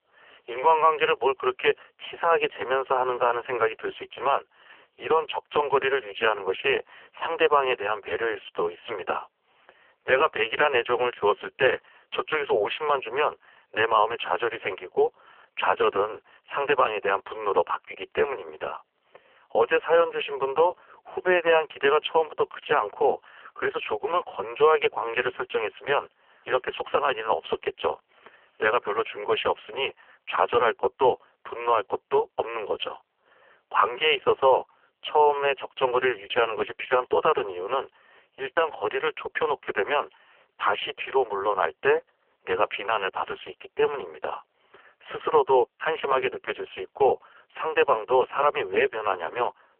인간관계를 뭘 그렇게 치사하게 재면서 하는가 하는 생각이 들수 있지만 이런 적정거리를 유지하는 것이 상대방에 대한 배려일 수도 있습니다. 내가 백0 0이란 애정을 주었을 때 저쪽에서 50만 주면 내 마음에 좌절이 생기고 좌절은 상대방에 대한 분노로 바뀌기 때문입니다. 어제 사연 주신 분도 후배에 대한 기대가 처음부터 크지 않고 그래서 조금은 건조하게 관계를 설정했으면 이렇게 속상할 일은 없었겠죠. 내가 별로 준 것이 없으니 좌절할 것도 분노할 것도 없는 거죠. 관계에 있어서 처음에 적정거리를 유지하는 것이 필요한 또 다른 이유는 일단 거리를 좁혀 놓게 되면 다시 뒤로 물러날 때 내가 비난을 받을 수 있기 때문입니다. 스스로도 한심하게 느껴질 수 있고 상대방도 사람이 왜 변하냐며